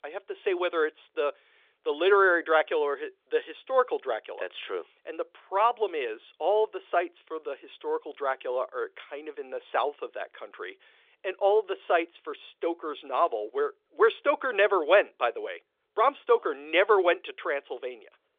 I have to say whether it's the the literary dracula or the historical dracula that's true and the problem is all of the sites for the historical dracula are kind of in the south of that country and all of the sites for stoker's novel where where stoker never went by the way bram stoker never went to transylvania